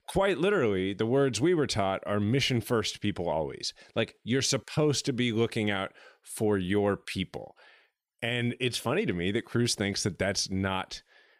quite literally the words we were taught are mission first, people always. Like you're supposed to be looking out for your people. And it's funny to me that Cruz thinks that that's not,